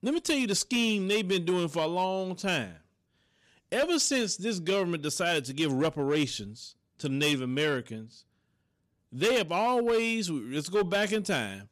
Let me tell you the scheme they've been doing for a long time. Ever since this government decided to give reparations to Native Americans, they have always let's go back in time.